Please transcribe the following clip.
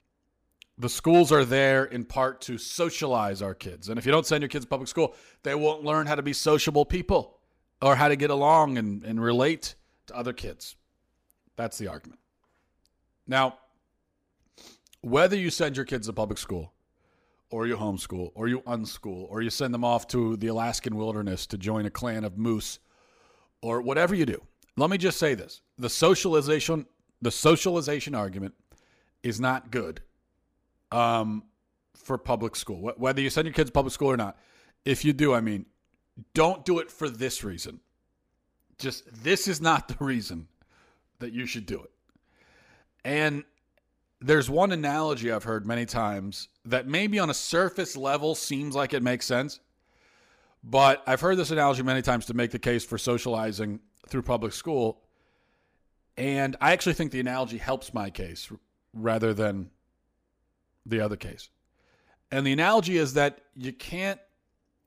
The schools are there in part to socialize our kids. And if you don't send your kids to public school, they won't learn how to be sociable people or how to get along and, and relate to other kids. That's the argument. Now, whether you send your kids to public school or you homeschool or you unschool or you send them off to the Alaskan wilderness to join a clan of moose or whatever you do let me just say this the socialization the socialization argument is not good um, for public school whether you send your kids to public school or not if you do i mean don't do it for this reason just this is not the reason that you should do it and there's one analogy i've heard many times that maybe on a surface level seems like it makes sense but I've heard this analogy many times to make the case for socializing through public school. And I actually think the analogy helps my case rather than the other case. And the analogy is that you can't